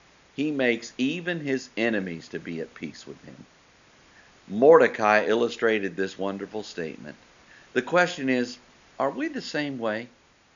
he makes even his enemies to be at peace with him. Mordecai illustrated this wonderful statement. The question is, are we the same way?